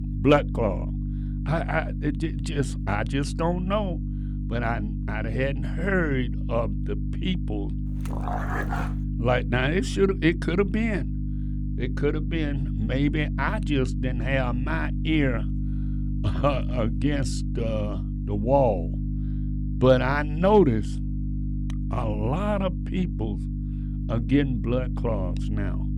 blood clot. I I it just I just don't know, but I I hadn't heard of the people. Like now, it should It could have been. It could have been. Maybe I just didn't have my ear uh, against uh, the wall. But I noticed a lot of people's are getting blood clots now.